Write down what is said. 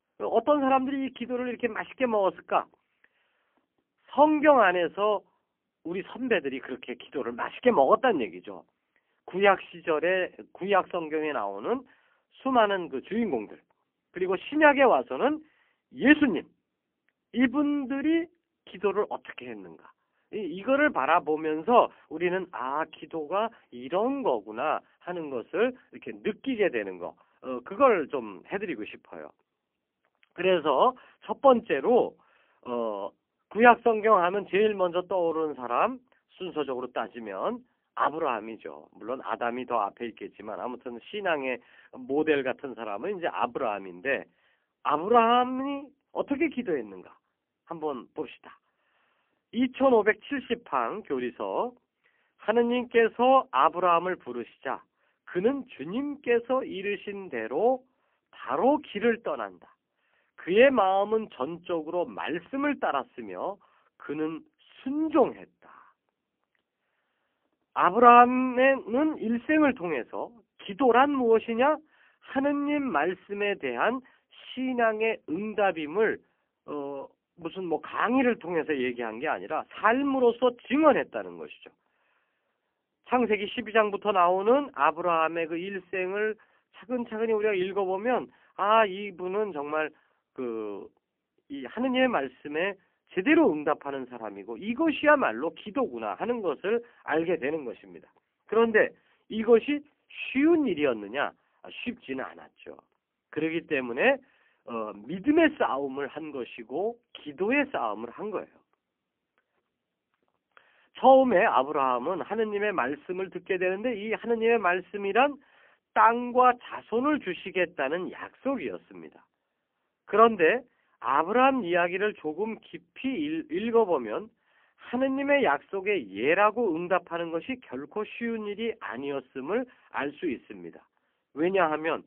어떤 사람들이 이 기도를 이렇게 맛있게 먹었을까? 성경 안에서 우리 선배들이 그렇게 기도를 맛있게 먹었다는 얘기죠. 구약 시절에 구약 성경에 나오는 수많은 그 주인공들. 그리고 신약에 와서는 예수님. 이분들이 기도를 어떻게 했는가? 이거를 바라보면서 우리는 아 기도가 이런 거구나 하는 것을 이렇게 느끼게 되는 거 어, 그걸 좀 해드리고 싶어요 그래서 첫 번째로 어 구약성경 하면 제일 먼저 떠오르는 사람 순서적으로 따지면 아브라함이죠 물론 아담이 더 앞에 있겠지만 아무튼 신앙의 모델 같은 사람은 이제 아브라함인데 아브라함이 어떻게 기도했는가 한번 봅시다. 2570항 교리서 "하느님께서 아브라함을 부르시자, 그는 주님께서 이르신 대로 바로 길을 떠난다. 그의 마음은 전적으로 말씀을 따랐으며, 그는 순종했다. 아브라함에는 일생을 통해서 기도란 무엇이냐? 하느님 말씀에 대한 신앙의 응답임을 어... 무슨 뭐 강의를 통해서 얘기한 게 아니라 삶으로서 증언했다는 것이죠. 창세기 12장부터 나오는 아브라함의 그 일생을 차근차근히 우리가 읽어보면 아이 분은 정말 그이 하느님의 말씀에 제대로 응답하는 사람이고 이것이야말로 기도구나 하는 것을 알게 되는 것입니다. 그런데 이것이 쉬운 일이었느냐 아, 쉽지는 않았죠. 그러기 때문에 어, 믿음의 싸움을 한 것이고, 기도의 싸움을 한 거예요. 처음에 아브라함은 하느님의 말씀을 듣게 되는데, 이 하느님의 말씀이란 땅과 자손을 주시겠다는 약속이었습니다. 그런데 아브라함 이야기를 조금 깊이 읽, 읽어보면, 하느님의 약속에 예라고 응답하는 것이 결코 쉬운 일이 아니었음을 알수 있습니다. 왜냐하면